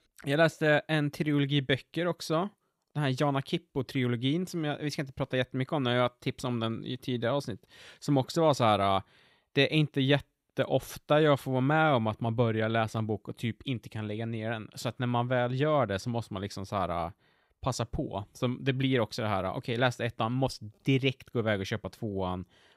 jag läste en trilogi också. Den här Jana Kippo-trilogin som jag, vi ska inte prata jättemycket om nu, jag har tips om den i tidigare avsnitt, som också var så här, uh, det är inte jättemycket det är ofta jag får vara med om att man börjar läsa en bok och typ inte kan lägga ner den. Så att när man väl gör det så måste man liksom så här passa på. Så det blir också det här, okej, okay, läste ettan, måste direkt gå iväg och köpa tvåan